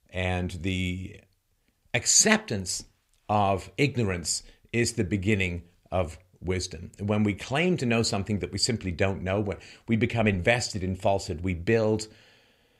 And the acceptance of ignorance is the beginning of. Wisdom. When we claim to know something that we simply don't know, we become invested in falsehood. We build